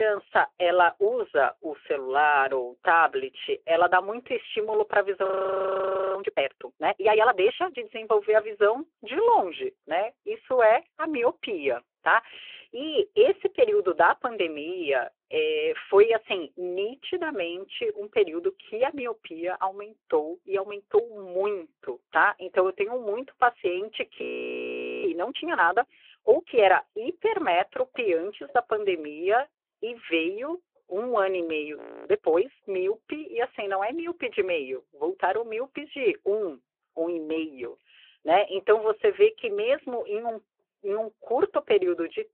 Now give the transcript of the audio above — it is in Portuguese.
ela usa o celular ou o tablet, ela dá muito estímulo para a visão de perto, né? E aí ela deixa de desenvolver a visão de longe, né? Isso é a miopia, tá? E esse período da pandemia é, foi assim, nitidamente um período que a miopia aumentou e aumentou muito, tá? Então eu tenho muito paciente que não tinha nada. Ou que era hipermétrope antes da pandemia e veio um ano e meio depois, milp, e assim, não é milp de meio, voltaram milpis de um, um e meio, né? Então, você vê que mesmo em um, em um curto período de